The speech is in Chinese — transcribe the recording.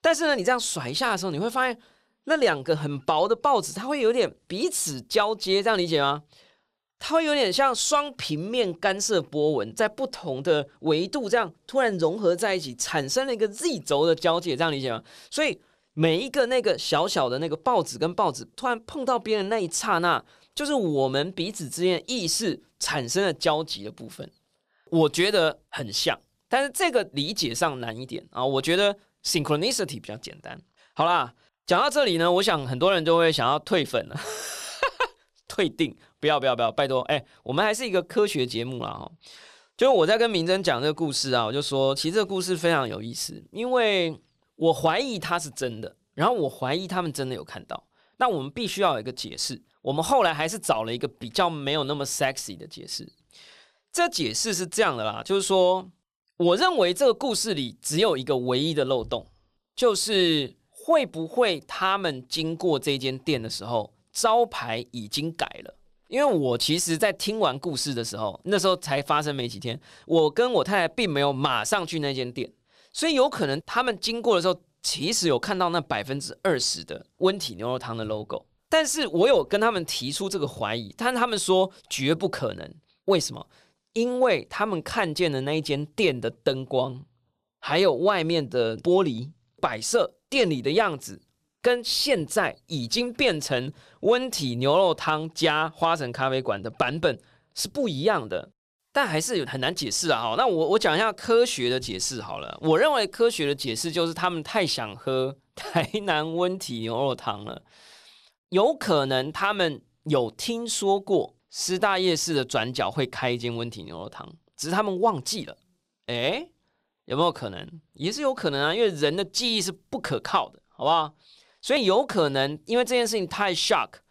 但是呢，你这样甩一下的时候，你会发现那两个很薄的报纸，它会有点彼此交接，这样理解吗？它会有点像双平面干涉波纹，在不同的维度这样突然融合在一起，产生了一个 z 轴的交界，这样理解吗？所以每一个那个小小的那个报纸跟报纸突然碰到边的那一刹那，就是我们彼此之间的意识产生了交集的部分，我觉得很像，但是这个理解上难一点啊，我觉得。Synchronicity 比较简单，好啦，讲到这里呢，我想很多人就会想要退粉了，退定不要不要不要，拜托，哎、欸，我们还是一个科学节目啦，哦，就是我在跟明真讲这个故事啊，我就说，其实这个故事非常有意思，因为我怀疑它是真的，然后我怀疑他们真的有看到，那我们必须要有一个解释，我们后来还是找了一个比较没有那么 sexy 的解释，这解释是这样的啦，就是说。我认为这个故事里只有一个唯一的漏洞，就是会不会他们经过这间店的时候，招牌已经改了？因为我其实在听完故事的时候，那时候才发生没几天，我跟我太太并没有马上去那间店，所以有可能他们经过的时候，其实有看到那百分之二十的温体牛肉汤的 logo，但是我有跟他们提出这个怀疑，但他们说绝不可能，为什么？因为他们看见的那一间店的灯光，还有外面的玻璃摆设，店里的样子，跟现在已经变成温体牛肉汤加花神咖啡馆的版本是不一样的，但还是很难解释啊！那我我讲一下科学的解释好了。我认为科学的解释就是他们太想喝台南温体牛肉汤了，有可能他们有听说过。师大夜市的转角会开一间温体牛肉汤，只是他们忘记了。诶、欸，有没有可能？也是有可能啊，因为人的记忆是不可靠的，好不好？所以有可能，因为这件事情太 shock，